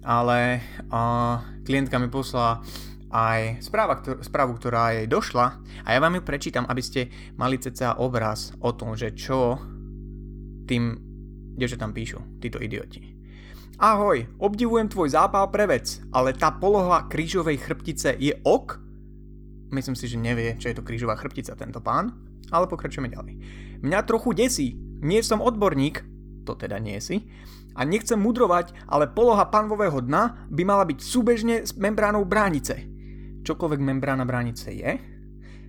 ale uh, klientka mi poslala aj správa, ktor- správu, ktorá jej došla a ja vám ju prečítam, aby ste mali ceca obraz o tom, že čo tým, kde tam píšu, títo idioti. Ahoj, obdivujem tvoj zápal pre vec, ale tá poloha krížovej chrbtice je ok? Myslím si, že nevie, čo je to krížová chrbtica, tento pán. Ale pokračujeme ďalej. Mňa trochu desí, nie som odborník, to teda nie si, a nechcem mudrovať, ale poloha pánvového dna by mala byť súbežne s membránou bránice. Čokoľvek membrána bránice je,